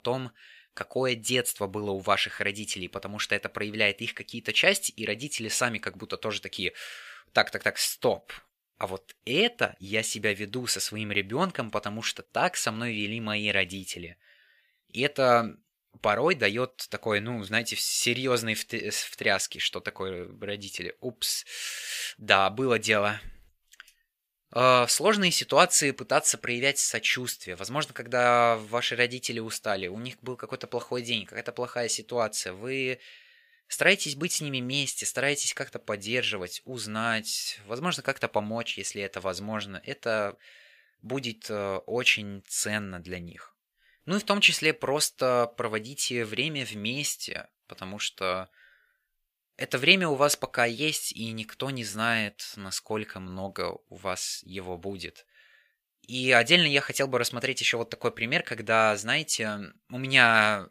том какое детство было у ваших родителей, потому что это проявляет их какие-то части, и родители сами как будто тоже такие, так, так, так, стоп, а вот это я себя веду со своим ребенком, потому что так со мной вели мои родители. И это порой дает такой, ну, знаете, серьезный втряски, что такое родители. Упс, да, было дело, в сложные ситуации пытаться проявлять сочувствие. Возможно, когда ваши родители устали, у них был какой-то плохой день, какая-то плохая ситуация, вы стараетесь быть с ними вместе, стараетесь как-то поддерживать, узнать, возможно, как-то помочь, если это возможно. Это будет очень ценно для них. Ну и в том числе просто проводите время вместе, потому что... Это время у вас пока есть, и никто не знает, насколько много у вас его будет. И отдельно я хотел бы рассмотреть еще вот такой пример, когда, знаете, у меня